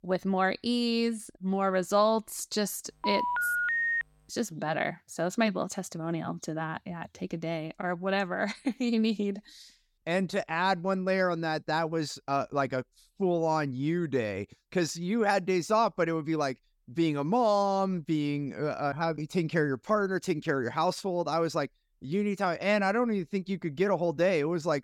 with more ease, more results, just it's, it's just better. So it's my little testimonial to that. Yeah, take a day or whatever you need. And to add one layer on that, that was uh, like a full on you day because you had days off, but it would be like being a mom, being, uh, having, taking care of your partner, taking care of your household. I was like, you need time. And I don't even think you could get a whole day. It was